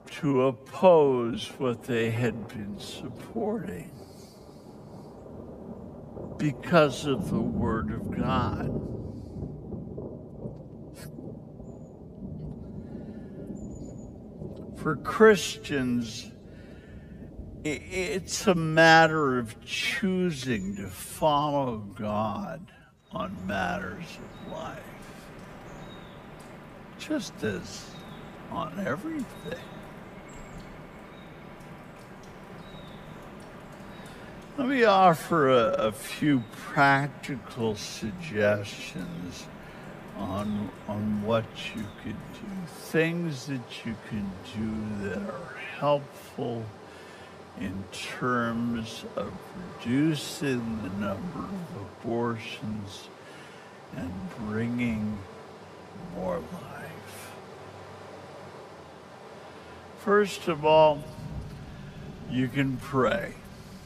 to oppose what they had been supporting because of the word of god for christians it's a matter of choosing to follow god on matters of life just as on everything let me offer a, a few practical suggestions on, on what you can do things that you can do that are helpful in terms of reducing the number of abortions and bringing more life first of all you can pray